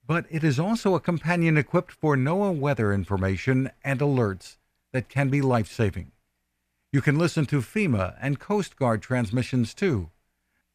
But it is also a companion equipped for NOAA weather information and alerts that can be life saving. You can listen to FEMA and Coast Guard transmissions too.